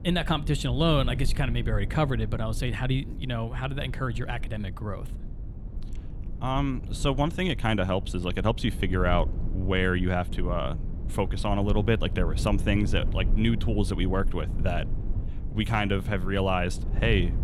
in that competition alone, I guess you kind of maybe already covered it, but I would say, how do you, you know, how did that encourage your academic growth? Um, so one thing it kind of helps is like it helps you figure out where you have to uh, focus on a little bit. Like there were some things that like new tools that we worked with that we kind of have realized. Hey,